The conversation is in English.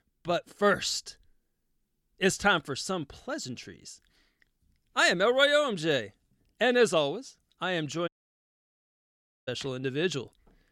but first, it's time for some pleasantries. I am Elroy OMJ, and as always, I am joined special individual.